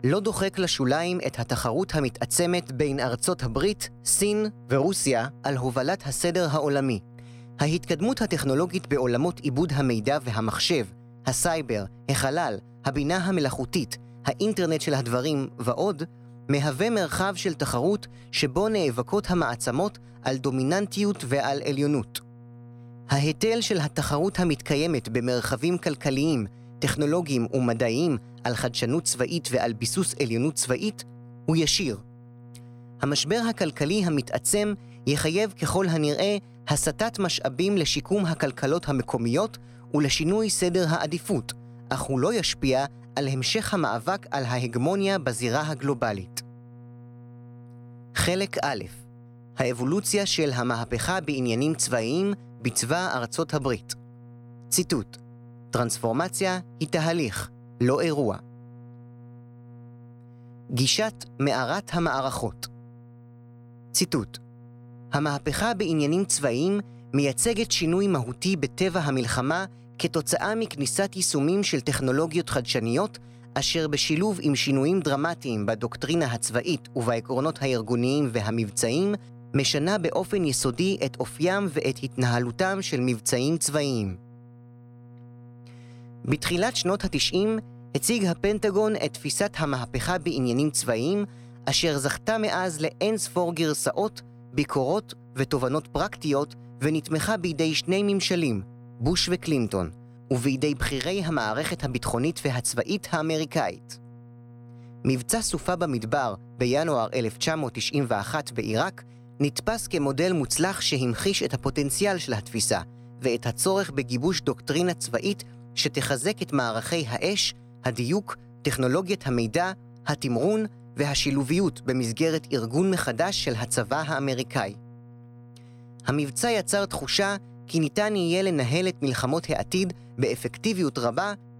לא דוחק לשוליים את התחרות המתעצמת בין ארצות הברית, סין ורוסיה על הובלת הסדר העולמי. ההתקדמות הטכנולוגית בעולמות עיבוד המידע והמחשב, הסייבר, החלל, הבינה המלאכותית, האינטרנט של הדברים ועוד, מהווה מרחב של תחרות שבו נאבקות המעצמות על דומיננטיות ועל עליונות. ההיטל של התחרות המתקיימת במרחבים כלכליים, טכנולוגיים ומדעיים על חדשנות צבאית ועל ביסוס עליונות צבאית, הוא ישיר. המשבר הכלכלי המתעצם יחייב ככל הנראה הסטת משאבים לשיקום הכלכלות המקומיות ולשינוי סדר העדיפות, אך הוא לא ישפיע על המשך המאבק על ההגמוניה בזירה הגלובלית. חלק א', האבולוציה של המהפכה בעניינים צבאיים בצבא ארצות הברית. ציטוט, טרנספורמציה היא תהליך, לא אירוע. גישת מערת המערכות. ציטוט, המהפכה בעניינים צבאיים מייצגת שינוי מהותי בטבע המלחמה כתוצאה מכניסת יישומים של טכנולוגיות חדשניות, אשר בשילוב עם שינויים דרמטיים בדוקטרינה הצבאית ובעקרונות הארגוניים והמבצעים משנה באופן יסודי את אופיים ואת התנהלותם של מבצעים צבאיים. בתחילת שנות ה-90 הציג הפנטגון את תפיסת המהפכה בעניינים צבאיים, אשר זכתה מאז לאין ספור גרסאות, ביקורות ותובנות פרקטיות, ונתמכה בידי שני ממשלים. בוש וקלינטון, ובידי בכירי המערכת הביטחונית והצבאית האמריקאית. מבצע סופה במדבר, בינואר 1991 בעיראק, נתפס כמודל מוצלח שהמחיש את הפוטנציאל של התפיסה, ואת הצורך בגיבוש דוקטרינה צבאית שתחזק את מערכי האש, הדיוק, טכנולוגיית המידע, התמרון והשילוביות במסגרת ארגון מחדש של הצבא האמריקאי. המבצע יצר תחושה כי ניתן יהיה לנהל את מלחמות העתיד באפקטיביות רבה